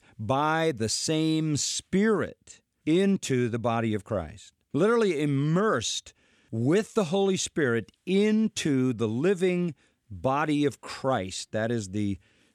by the same spirit into the body of Christ. Literally immersed with the holy spirit into the living body of Christ, that is the